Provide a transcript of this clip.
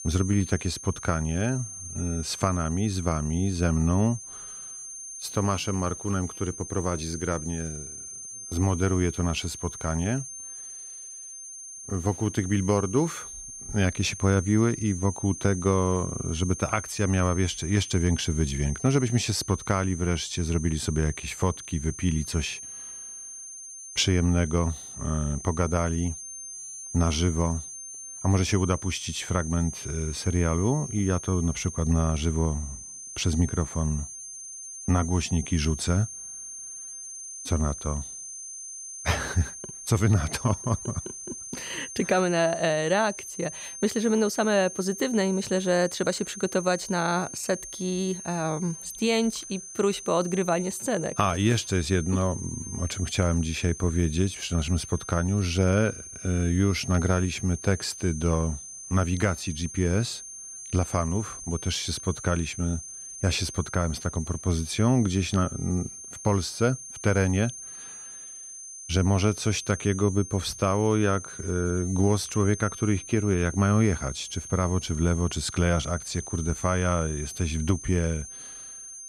zrobili takie spotkanie. Z fanami, z Wami, ze mną, z Tomaszem Markunem, który poprowadzi zgrabnie, zmoderuje to nasze spotkanie. Wokół tych billboardów, jakie się pojawiły i wokół tego, żeby ta akcja miała jeszcze, jeszcze większy wydźwięk, no, żebyśmy się spotkali wreszcie, zrobili sobie jakieś fotki, wypili coś przyjemnego, y, pogadali na żywo. A może się uda puścić fragment serialu? I ja to na przykład na żywo przez mikrofon na głośniki rzucę. Co na to? Co wy na to? Czekamy na reakcje. Myślę, że będą same pozytywne, i myślę, że trzeba się przygotować na setki um, zdjęć i próśb o odgrywanie scenek. A, i jeszcze jest jedno, o czym chciałem dzisiaj powiedzieć przy naszym spotkaniu: że y, już nagraliśmy teksty do nawigacji GPS dla fanów, bo też się spotkaliśmy. Ja się spotkałem z taką propozycją gdzieś na, w Polsce, w terenie. Że może coś takiego by powstało, jak y, głos człowieka, który ich kieruje, jak mają jechać, czy w prawo, czy w lewo, czy sklejasz akcję, kurdefaja, jesteś w dupie,